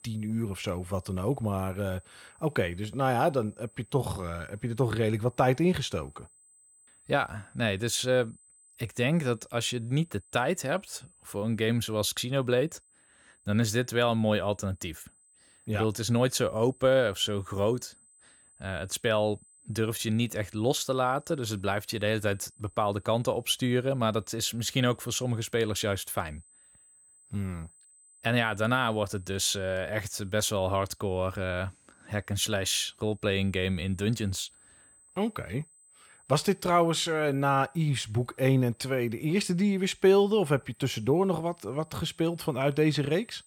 10 uur of zo, of wat dan ook. Maar uh, oké, okay, dus nou ja, dan heb je toch uh, heb je er toch redelijk wat tijd in gestoken. Ja, nee, dus uh, ik denk dat als je niet de tijd hebt voor een game zoals Xenoblade... Dan is dit wel een mooi alternatief. Ja. Bedoel, het is nooit zo open of zo groot. Uh, het spel durft je niet echt los te laten. Dus het blijft je de hele tijd bepaalde kanten opsturen. Maar dat is misschien ook voor sommige spelers juist fijn. Hmm. En ja, daarna wordt het dus uh, echt best wel hardcore uh, hack and slash roleplaying game in dungeons. Oké. Okay. Was dit trouwens uh, na Yves boek 1 en 2 de eerste die je weer speelde? Of heb je tussendoor nog wat, wat gespeeld vanuit deze reeks?